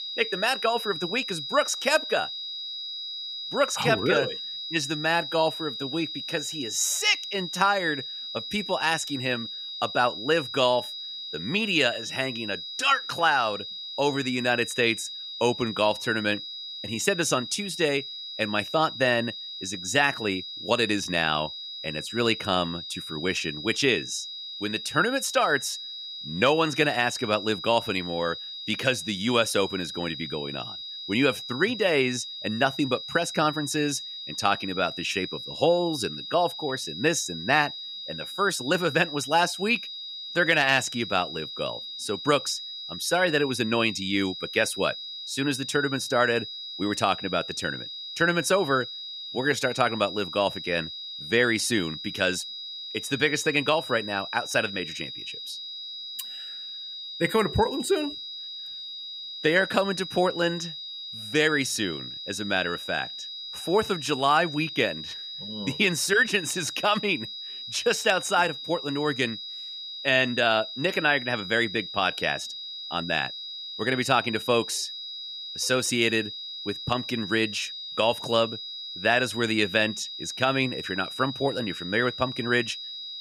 Nick, the mad golfer of the week is Brooks Kepka. Brooks Kepka oh, really? is the mad golfer of the week because he is sick and tired of people asking him about live golf. The media is hanging a dark cloud over the United States Open Golf Tournament. And he said this on Tuesday. And my thought then is exactly what it is now and it's really come to fruition which is when the tournament starts no one's going to ask about live golf anymore because the us open is going to be going on when you have three days and nothing but press conferences and talking about the shape of the holes and the golf course and this and that and the first live event was last week they're going to ask you about live golf so brooks i'm sorry that it was annoying to you but guess what soon as the tournament started we were talking about the tournament tournaments over we're going to start talking about live golf again very soon because it's the biggest thing in golf right now outside of major championships they come to portland soon they are coming to portland very soon as a matter of fact fourth of july weekend oh. the insurgents is coming just outside of portland oregon and uh, nick and i are going to have a very big podcast on that we're going to be talking to folks associated with pumpkin ridge golf club that is where the event is coming. If you're not from Portland, you're familiar with Pumpkin Ridge.